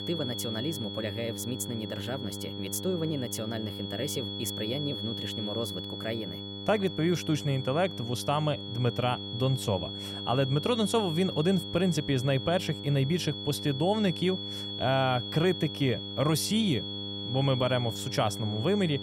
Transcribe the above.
націоналізму полягає в зміцненні державності, відстоюванні національних інтересів і сприянні внутрішньому розвитку країни так відповів штучний інтелект вустами Дмитра Донцова. Але Дмитро Донцова він один в принципі з найперших і найбільших послідовників е- критики Росії. Бо ми беремо в сучасному вимірі